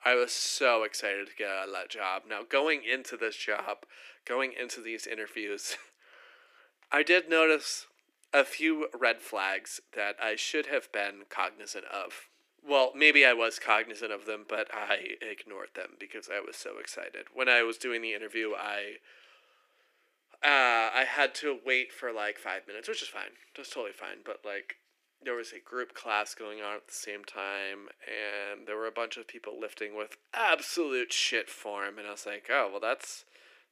I was so excited to get out of that job. Now, going into this job, going into these interviews, I did notice a few red flags that I should have been cognizant of. Well, maybe I was cognizant of them, but I ignored them because I was so excited. When I was doing the interview, I uh i had to wait for like five minutes which is fine that's totally fine but like there was a group class going on at the same time and there were a bunch of people lifting with absolute shit form and i was like oh well that's